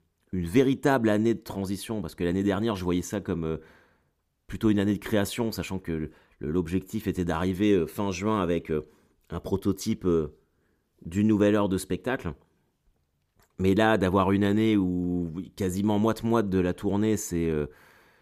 une véritable année de transition, parce que l'année dernière, je voyais ça comme euh, plutôt une année de création, sachant que l'objectif était d'arriver euh, fin juin avec euh, un prototype euh, d'une nouvelle heure de spectacle. Mais là, d'avoir une année où quasiment mois de de la tournée, c'est euh,